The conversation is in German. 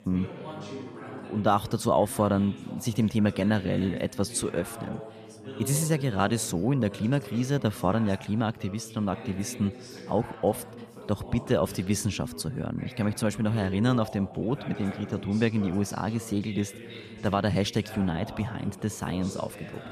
und auch dazu auffordern sich dem thema generell etwas zu öffnen. jetzt ist es ja gerade so in der klimakrise da fordern ja klimaaktivisten und aktivisten auch oft doch bitte auf die Wissenschaft zu hören. Ich kann mich zum Beispiel noch erinnern, auf dem Boot, mit dem Greta Thunberg in die USA gesegelt ist, da war der Hashtag Unite Behind the Science